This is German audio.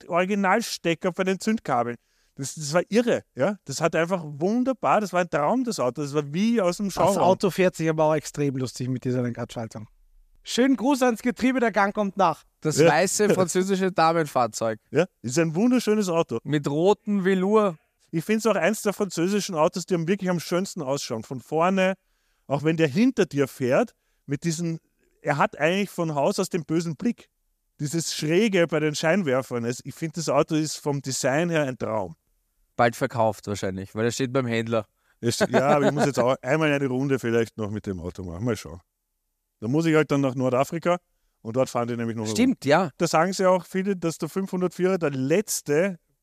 Originalstecker für den Zündkabel. Das, das war irre. Ja, das hat einfach wunderbar. Das war ein Traum des Autos. Das war wie aus dem Schaum. Das Schau- Auto fährt sich aber auch extrem lustig mit dieser Gangschaltung. Schönen Gruß ans Getriebe. Der Gang kommt nach. Das ja. weiße französische ja. Damenfahrzeug. Ja, ist ein wunderschönes Auto mit roten Velour. Ich finde es auch eins der französischen Autos, die am wirklich am schönsten ausschauen. Von vorne, auch wenn der hinter dir fährt, mit diesen. Er hat eigentlich von Haus aus den bösen Blick. Dieses Schräge bei den Scheinwerfern. Also ich finde das Auto ist vom Design her ein Traum. Bald verkauft wahrscheinlich, weil er steht beim Händler. Ja, aber ich muss jetzt auch einmal eine Runde vielleicht noch mit dem Auto machen. Mal schauen. Da muss ich halt dann nach Nordafrika und dort fahren die nämlich noch. Stimmt, runter. ja. Da sagen sie auch viele, dass der 504 der letzte.